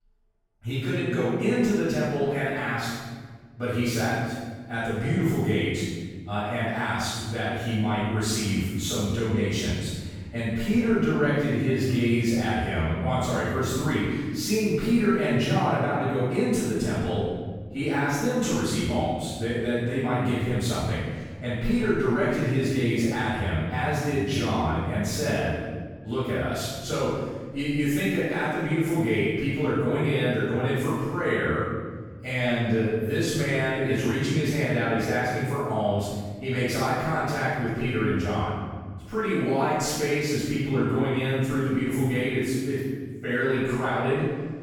He couldn't go into the temple and ask, but he sat at the beautiful gate. Uh, and asked that he might receive some donations. And Peter directed his gaze at him. Oh, I'm sorry, verse 3 Seeing Peter and John about to go into the temple, he asked them to receive alms, they, that they might give him something. And Peter directed his gaze at him, as did John, and said, Look at us. So you, you think it at the beautiful gate, people are going in, they're going in for prayer. And uh, this man is reaching his hand out. He's asking for alms. He makes eye contact with Peter and John. It's pretty wide space as people are going in through the beautiful gate. It's, it's fairly crowded.